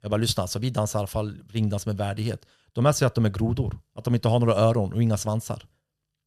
Jag bara, lyssna så alltså, vi dansar i alla fall ringdans med värdighet. De här säger att de är grodor, att de inte har några öron och inga svansar.